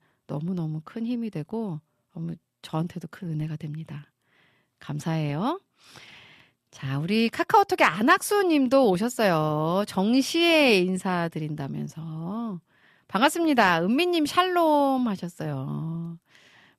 너무 너무 큰 힘이 되고 너무 저한테도 큰 은혜가 됩니다. 감사해요. 자, 우리 카카오톡에 안학수 님도 오셨어요. 정시에 인사드린다면서. 반갑습니다. 은미 님 샬롬 하셨어요.